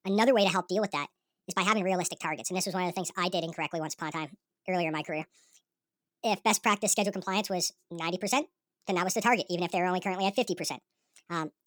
another way to help deal with that is by having realistic targets and this was one of the things i did incorrectly once upon a time earlier in my career if best practice schedule compliance was 90% then that was the target even if they're only currently at 50% um,